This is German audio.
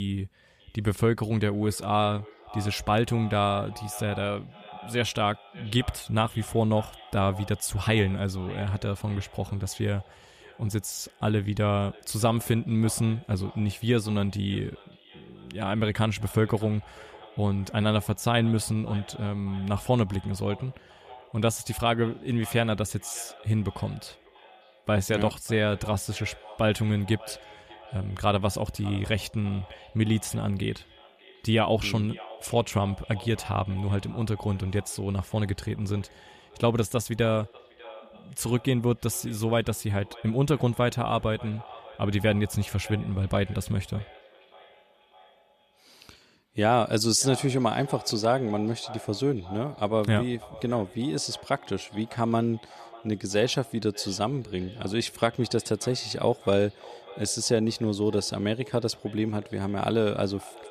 die Bevölkerung der USA, diese Spaltung da, die es da sehr stark gibt, nach wie vor noch da wieder zu heilen. Also er hat davon gesprochen, dass wir uns jetzt alle wieder zusammenfinden müssen. Also nicht wir, sondern die ja, amerikanische Bevölkerung und einander verzeihen müssen und ähm, nach vorne blicken sollten. Und das ist die Frage, inwiefern er das jetzt hinbekommt. Weil es ja, ja. doch sehr drastische Spaltungen gibt, ähm, Gerade was auch die rechten Milizen angeht, die ja auch mhm. schon vor Trump agiert haben, nur halt im Untergrund und jetzt so nach vorne getreten sind. Ich glaube, dass das wieder zurückgehen wird, dass sie so weit, dass sie halt im Untergrund weiterarbeiten, aber die werden jetzt nicht verschwinden, weil Biden das möchte. Ja, also es ist natürlich immer einfach zu sagen, man möchte die versöhnen, ne? Aber wie, genau, wie ist es praktisch? Wie kann man eine Gesellschaft wieder zusammenbringen? Also ich frage mich das tatsächlich auch, weil es ist ja nicht nur so, dass Amerika das Problem hat. Wir haben ja alle, also